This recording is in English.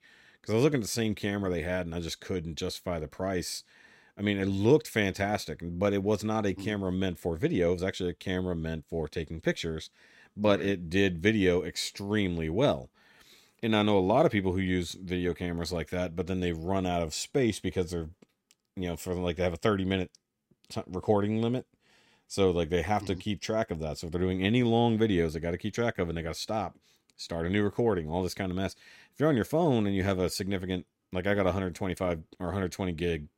I was looking at the same camera they had, and I just couldn't justify the price. I mean, it looked fantastic, but it was not a camera meant for video. It was actually a camera meant for taking pictures, but it did video extremely well. And I know a lot of people who use video cameras like that, but then they run out of space because they're you know for like they have a 30 minute t- recording limit so like they have mm-hmm. to keep track of that so if they're doing any long videos they got to keep track of it and they got to stop start a new recording all this kind of mess if you're on your phone and you have a significant like i got 125 or 120 gig